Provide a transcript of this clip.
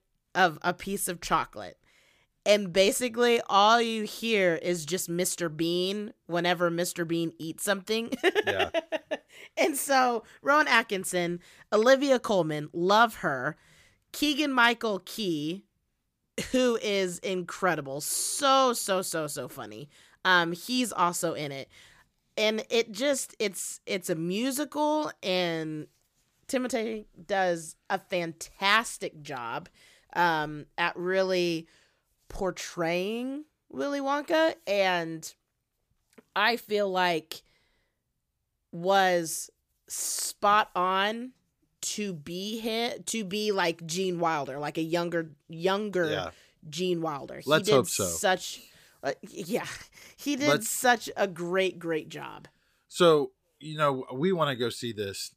of a piece of chocolate. And basically all you hear is just Mr. Bean whenever Mr. Bean eats something. Yeah. and so Rowan Atkinson, Olivia Coleman, love her, Keegan Michael Key, who is incredible. So so so so funny. Um he's also in it. And it just it's it's a musical and Timothy does a fantastic job um at really Portraying Willy Wonka, and I feel like was spot on to be hit to be like Gene Wilder, like a younger, younger yeah. Gene Wilder. He Let's did hope so. Such, uh, yeah. He did Let's, such a great, great job. So, you know, we want to go see this,